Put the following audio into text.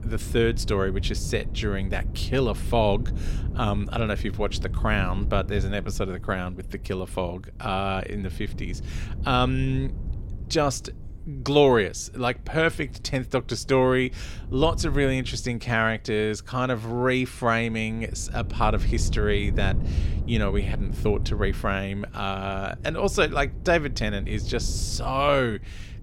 the third story, which is set during that killer fog. Um, I don't know if you've watched The Crown, but there's an episode of The Crown with the killer fog uh, in the 50s. Um, just. Glorious, like perfect 10th Doctor story, lots of really interesting characters, kind of reframing a part of history that, you know, we hadn't thought to reframe. Uh, and also, like, David Tennant is just so